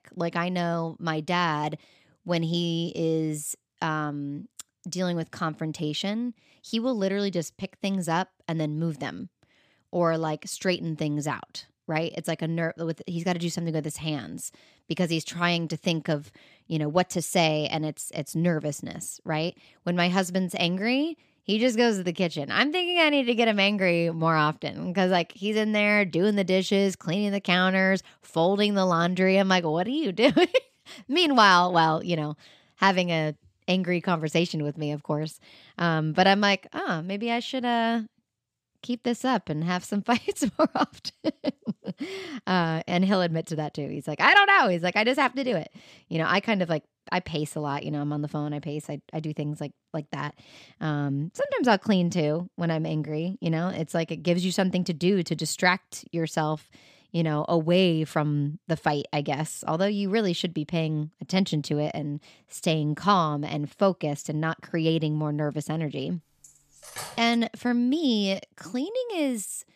Like I know my dad when he is um, dealing with confrontation, he will literally just pick things up and then move them. Or like straighten things out, right? It's like a nerve. with he's gotta do something with his hands because he's trying to think of, you know, what to say and it's it's nervousness, right? When my husband's angry, he just goes to the kitchen. I'm thinking I need to get him angry more often. Cause like he's in there doing the dishes, cleaning the counters, folding the laundry. I'm like, what are you doing? Meanwhile, well, you know, having a angry conversation with me, of course. Um, but I'm like, oh, maybe I should uh keep this up and have some fights more often uh, and he'll admit to that too he's like i don't know he's like i just have to do it you know i kind of like i pace a lot you know i'm on the phone i pace i, I do things like like that um, sometimes i'll clean too when i'm angry you know it's like it gives you something to do to distract yourself you know away from the fight i guess although you really should be paying attention to it and staying calm and focused and not creating more nervous energy and for me, cleaning is